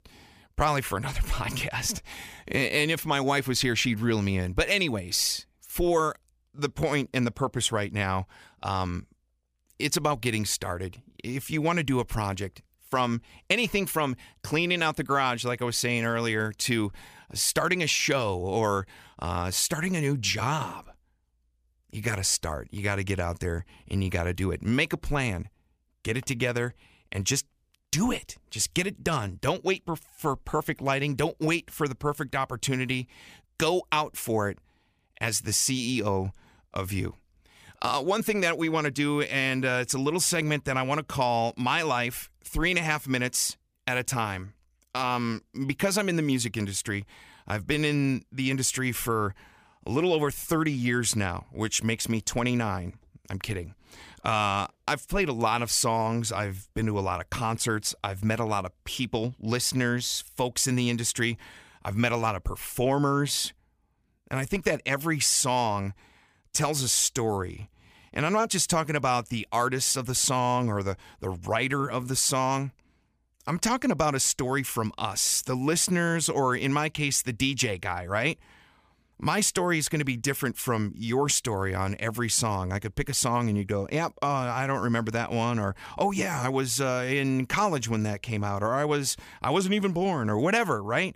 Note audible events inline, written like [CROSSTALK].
probably for another podcast. [LAUGHS] and if my wife was here, she'd reel me in. But, anyways, for the point and the purpose right now, um, it's about getting started. If you want to do a project from anything from cleaning out the garage, like I was saying earlier, to starting a show or uh, starting a new job. You got to start. You got to get out there and you got to do it. Make a plan. Get it together and just do it. Just get it done. Don't wait for perfect lighting. Don't wait for the perfect opportunity. Go out for it as the CEO of you. Uh, One thing that we want to do, and uh, it's a little segment that I want to call My Life Three and a Half Minutes at a Time. Um, Because I'm in the music industry, I've been in the industry for. A little over thirty years now, which makes me twenty-nine. I'm kidding. Uh, I've played a lot of songs. I've been to a lot of concerts. I've met a lot of people, listeners, folks in the industry. I've met a lot of performers, and I think that every song tells a story. And I'm not just talking about the artists of the song or the the writer of the song. I'm talking about a story from us, the listeners, or in my case, the DJ guy, right? My story is going to be different from your story on every song. I could pick a song and you go, Yep, yeah, uh, I don't remember that one. Or, Oh, yeah, I was uh, in college when that came out. Or, I, was, I wasn't even born or whatever, right?